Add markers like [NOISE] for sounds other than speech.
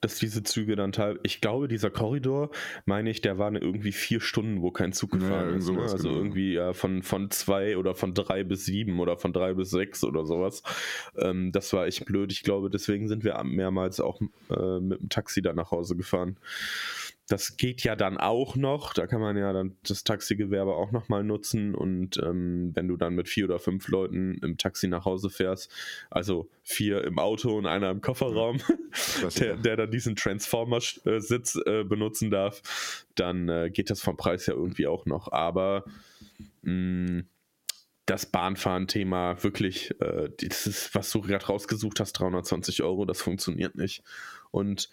dass diese Züge dann teil Ich glaube, dieser Korridor, meine ich, der war irgendwie vier Stunden, wo kein Zug gefahren nee, ist. Ne? Also gewesen. irgendwie ja, von, von zwei oder von drei bis sieben oder von drei bis sechs oder sowas. Ähm, das war echt blöd. Ich glaube, deswegen sind wir mehrmals auch äh, mit dem Taxi da nach Hause gefahren. Das geht ja dann auch noch. Da kann man ja dann das Taxigewerbe auch nochmal nutzen. Und ähm, wenn du dann mit vier oder fünf Leuten im Taxi nach Hause fährst, also vier im Auto und einer im Kofferraum, [LAUGHS] der, der dann diesen Transformer sitz äh, benutzen darf, dann äh, geht das vom Preis ja irgendwie auch noch. Aber mh, das Bahnfahren-Thema wirklich, äh, das ist was du gerade rausgesucht hast, 320 Euro, das funktioniert nicht. Und